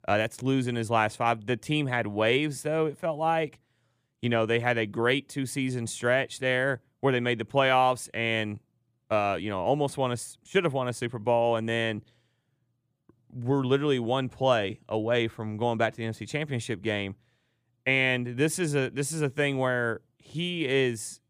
Uh, that's losing his last five. The team had waves, though. It felt like, you know, they had a great two season stretch there, where they made the playoffs and, uh, you know, almost won should have won a Super Bowl, and then we're literally one play away from going back to the NFC Championship game. And this is a this is a thing where he is